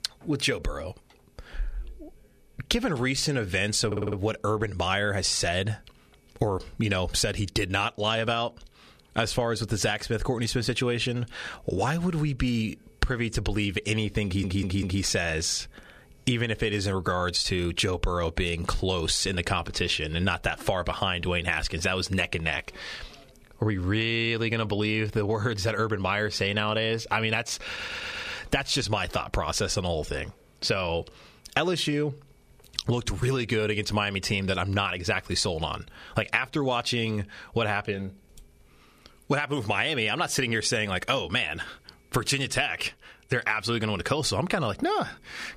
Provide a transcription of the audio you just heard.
with Joe Burrow, given recent events of what Urban Meyer has said, or, you know, said he did not lie about, as far as with the Zach Smith Courtney Smith situation, why would we be privy to believe anything he says? Even if it is in regards to Joe Burrow being close in the competition and not that far behind Dwayne Haskins, that was neck and neck. Are we really gonna believe the words that Urban Meyer say nowadays? I mean that's, that's just my thought process on the whole thing. So LSU looked really good against a Miami team that I'm not exactly sold on. Like after watching what happened what happened with Miami, I'm not sitting here saying, like, oh man, Virginia Tech they're absolutely going to win the coastal i'm kind of like nah